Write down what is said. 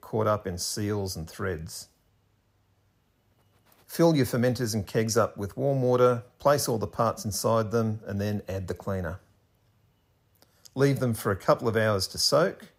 caught up in seals and threads. Fill your fermenters and kegs up with warm water, place all the parts inside them, and then add the cleaner. Leave them for a couple of hours to soak,